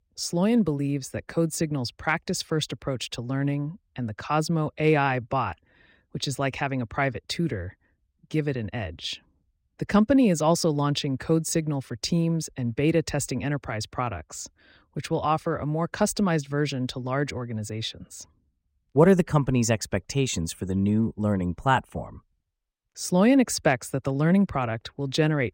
Sloyan believes that CodeSignal's practice first approach to learning and the Cosmo AI bot, which is like having a private tutor, give it an edge. The company is also launching CodeSignal for Teams and beta testing enterprise products, which will offer a more customized version to large organizations. What are the company's expectations for the new learning platform? Sloyan expects that the learning product will